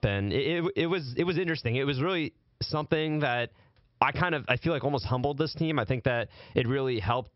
and it it, it was it was interesting. It was really something that. I kind of I feel like almost humbled this team. I think that it really helped